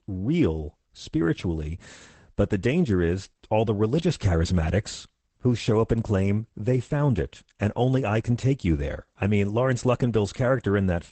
real spiritually but the danger is all the religious charismatics who show up and claim they found it, and only I can take you there? I mean, Lawrence Luckenbill's character in that